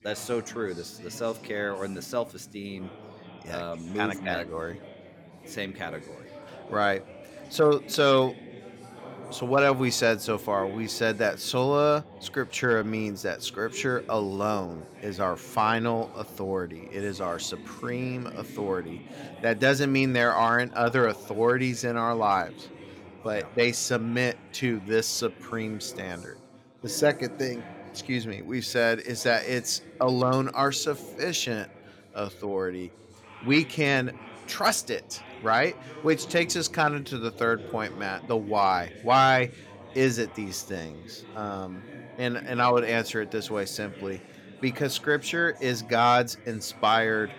that's so true this the self-care or in the self-esteem yeah, um kind of category in. same category right so so so, what have we said so far? We said that sola scriptura means that scripture alone is our final authority. It is our supreme authority. That doesn't mean there aren't other authorities in our lives, but yeah. they submit to this supreme standard. The second thing, excuse me, we've said is that it's alone our sufficient authority. We can. Trust it, right? Which takes us kind of to the third point, Matt, the why. Why is it these things? Um and and I would answer it this way simply, because scripture is God's inspired